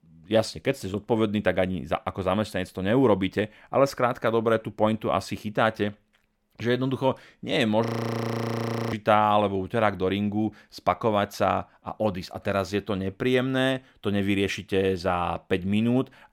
jasne, keď ste zodpovední, tak ani ako zamestnanec to neurobíte, ale zkrátka dobre tú pointu asi chytáte. Že jednoducho nie je možné žita alebo úterák do ringu, spakovať sa a odísť. A teraz je to nepríjemné, to nevyriešite za 5 minút,